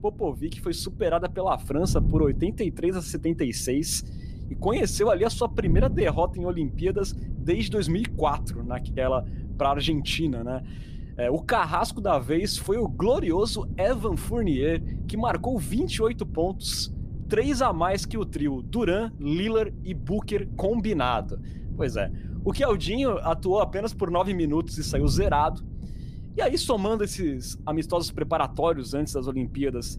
Popovich foi superada pela França por 83 a 76 e conheceu ali a sua primeira derrota em Olimpíadas desde 2004, naquela para Argentina, né? É, o carrasco da vez foi o glorioso Evan Fournier, que marcou 28 pontos, três a mais que o trio Duran, Lillard e Booker combinado. Pois é, o Aldinho atuou apenas por nove minutos e saiu zerado. E aí, somando esses amistosos preparatórios antes das Olimpíadas